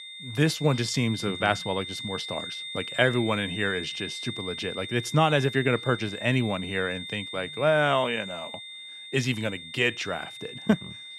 This one just seems mm-hmm. the basketball like just more stars. Like everyone in here is just super legit. Like it's not as if you're going to purchase anyone here and think like, well, you know, is even going to get drafted.